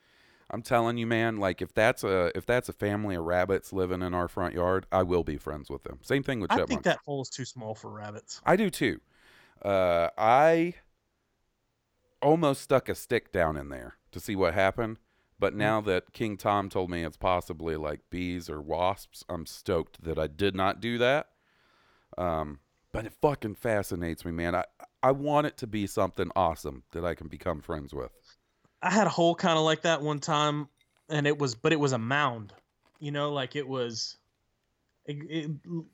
I'm telling you, man. Like, if that's a if that's a family of rabbits living in our front yard, I will be friends with them. Same thing with. I think munch. that hole is too small for rabbits. I do too. Uh, I almost stuck a stick down in there to see what happened, but now that King Tom told me it's possibly like bees or wasps, I'm stoked that I did not do that. Um, but it fucking fascinates me, man. I, I want it to be something awesome that I can become friends with. I had a hole kind of like that one time, and it was but it was a mound, you know, like it was